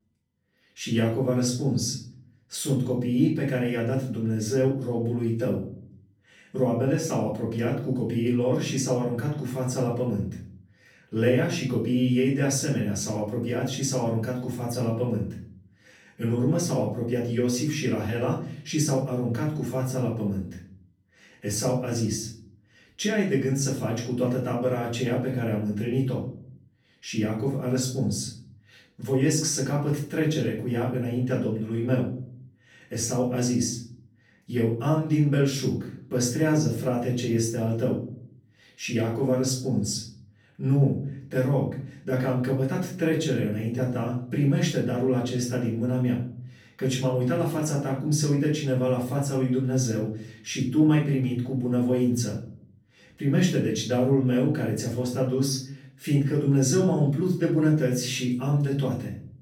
Și Iacov a răspuns, sunt copiii pe care i-a dat Dumnezeu robului tău. Roabele s-au apropiat cu copiii lor și s-au aruncat cu fața la pământ. Lea și copiii ei de asemenea s-au apropiat și s-au aruncat cu fața la pământ. În urmă s-au apropiat Iosif și Rahela și s-au aruncat cu fața la pământ. Esau a zis, Ce ai de gând să faci cu toată tabăra aceea pe care am întâlnit-o?" Și Iacov a răspuns, Voiesc să capăt trecere cu ea înaintea domnului meu." Esau a zis, Eu am din belșug, păstrează, frate, ce este al tău." Și Iacov a răspuns, nu, te rog, dacă am căpătat trecere înaintea ta, primește darul acesta din mâna mea. Căci m-am uitat la fața ta cum se uită cineva la fața lui Dumnezeu și tu m-ai primit cu bunăvoință. Primește deci darul meu care ți-a fost adus, fiindcă Dumnezeu m-a umplut de bunătăți și am de toate.